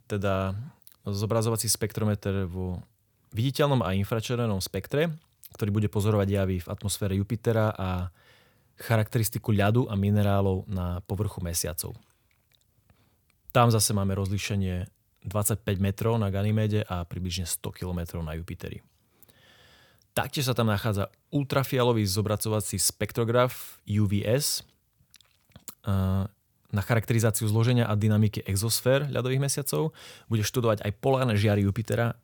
teda zobrazovací spektrometer vo viditeľnom a infračervenom spektre ktorý bude pozorovať javy v atmosfére Jupitera a charakteristiku ľadu a minerálov na povrchu mesiacov. Tam zase máme rozlíšenie 25 metrov na Ganymede a približne 100 km na Jupiteri. Taktiež sa tam nachádza ultrafialový zobracovací spektrograf UVS na charakterizáciu zloženia a dynamiky exosfér ľadových mesiacov. Bude študovať aj polárne žiary Jupitera